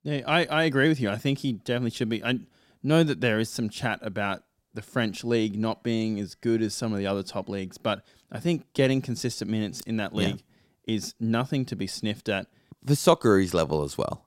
yeah, I, I agree with you. i think he definitely should be. i know that there is some chat about the french league not being as good as some of the other top leagues, but i think getting consistent minutes in that league yeah. is nothing to be sniffed at the socceroos level as well